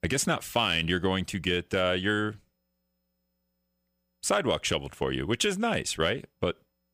guess not fined. You're going to get uh, your sidewalk shoveled for you, which is nice, right? But